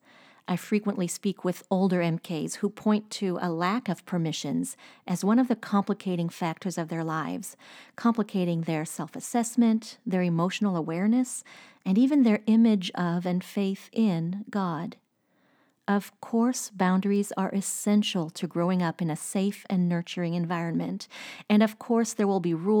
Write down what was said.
I frequently speak with older MKs who point to a lack of permissions as one of the complicating factors of their lives, complicating their self assessment, their emotional awareness, and even their image of and faith in God. Of course, boundaries are essential to growing up in a safe and nurturing environment. And of course, there will be